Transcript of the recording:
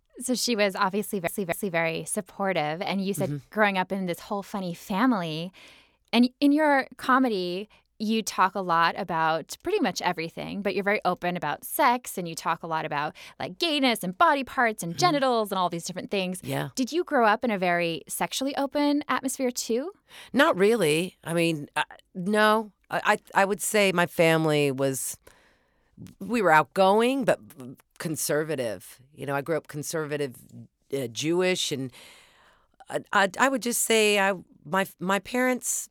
so she was obviously very supportive, and you said mm-hmm. growing up in this whole funny family, and in your comedy, you talk a lot about pretty much everything, but you're very open about sex and you talk a lot about like gayness and body parts and mm-hmm. genitals and all these different things. yeah, did you grow up in a very sexually open atmosphere too? Not really. I mean, uh, no, I, I I would say my family was we were outgoing but conservative you know i grew up conservative uh, jewish and I, I i would just say i my my parents